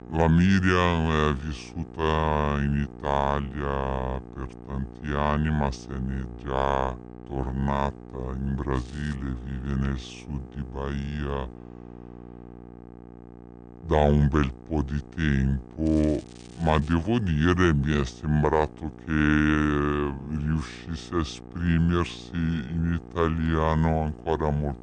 la Miriam è vissuta in Italia per tanti anni ma se n'è già tornata in Brasile, vive nel sud di Bahia da un bel po' di tempo. Ma devo dire, mi è sembrato che riuscisse a esprimersi in italiano ancora